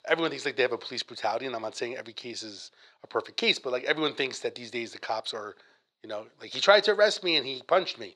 everyone thinks like they have a police brutality, and I'm not saying every case is a perfect case, but like everyone thinks that these days the cops are. You know, like he tried to arrest me and he punched me.